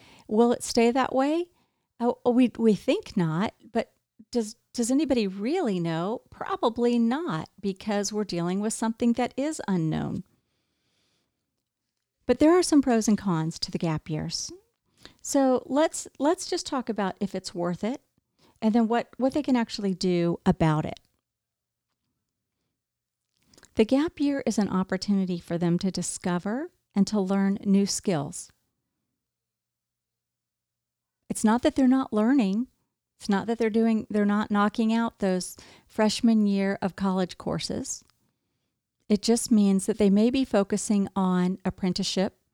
Will it stay that way? Oh, we, we think not. But does, does anybody really know? Probably not because we're dealing with something that is unknown. But there are some pros and cons to the gap years. So let's, let's just talk about if it's worth it and then what, what they can actually do about it. The gap year is an opportunity for them to discover and to learn new skills. It's not that they're not learning, it's not that they're, doing, they're not knocking out those freshman year of college courses. It just means that they may be focusing on apprenticeship